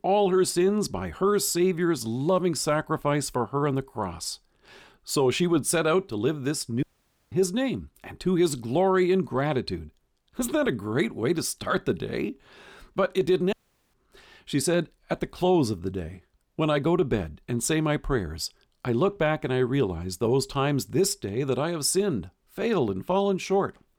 all her sins by her savior's loving sacrifice for her on the cross so she would set out to live this new his name and to his glory and gratitude Isn't that a great way to start the day But it didn't She said at the close of the day when I go to bed and say my prayers I look back and I realize those times this day that I have sinned, failed, and fallen short.